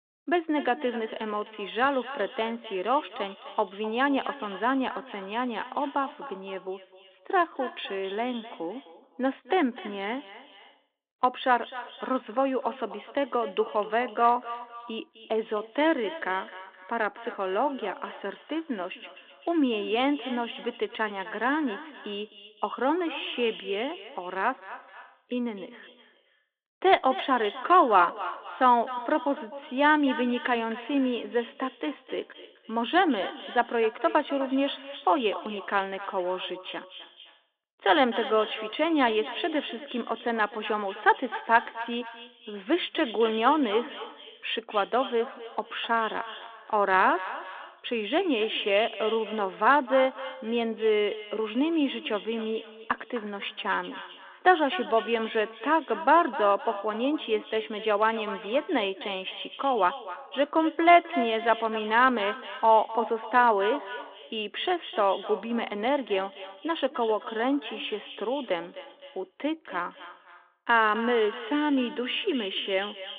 bez negatywnych emocji, żalów, pretensji, roszczeń, obwiniania, osądzania, oceniania, obaw, gniewu, strachu czy lęku. Następnie obszar rozwoju osobistego, duchowego i ezoteryka, parapsychologia, asertywność, umiejętność wytyczania granic i ochrony siebie oraz innych. Te obszary koła są propozycjami wynikającymi ze statystyk możemy zaprojektować również swoje unikalne koło życia. Celem tego ćwiczenia jest przede wszystkim ocena poziomu satysfakcji w wyszczególnionych przykładowych obszarach oraz przyjrzenie się równowadze między różnymi życiowymi aktywnościami. Zdarza się bowiem, że tak bardzo pochłonięci jesteśmy działaniem w jednej części koła, że kompletnie zapominamy o pozostałych i przez to gubimy energię nasze koło kręci się z trudem, utyka, a my sami dusimy się,